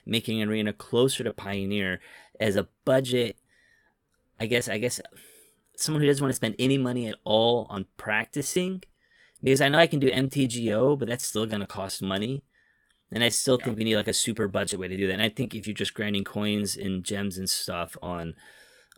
making Arena closer to Pioneer as a budget. I guess, I guess. Someone who doesn't want to spend any money at all on practicing, because I know I can do MTGO, but that's still going to cost money. And I still yeah. think we need like a super budget way to do that. And I think if you're just grinding coins and gems and stuff on